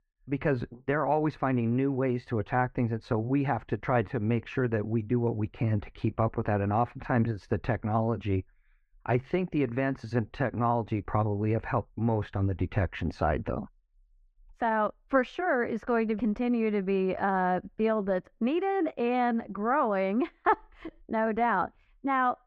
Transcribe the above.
because they're always finding new ways to attack things and so we have to try to make sure that we do what we can to keep up with that and oftentimes it's the technology i think the advances in technology probably have helped most on the detection side though so for sure is going to continue to be a field that's needed and growing no doubt now